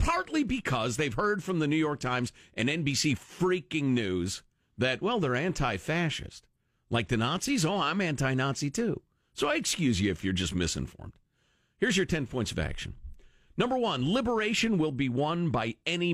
because they've heard from the New York Times and NBC freaking news that, well, they're anti-fascist. Like the Nazis? Oh, I'm anti-Nazi too. So I excuse you if you're just misinformed. Here's your 10 points of action. Number one, liberation will be won by any